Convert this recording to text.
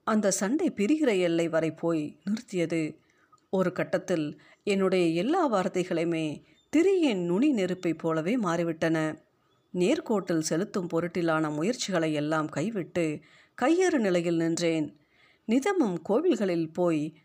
அந்த சண்டை பிரிகிற எல்லை வரை போய் நிறுத்தியது ஒரு கட்டத்தில் என்னுடைய எல்லா வார்த்தைகளையுமே திரியின் நுனி நெருப்பை போலவே மாறிவிட்டன நேர்கோட்டில் செலுத்தும் பொருட்டிலான முயற்சிகளை எல்லாம் கைவிட்டு கையேறு நிலையில் நின்றேன் நிதமும் கோவில்களில் போய்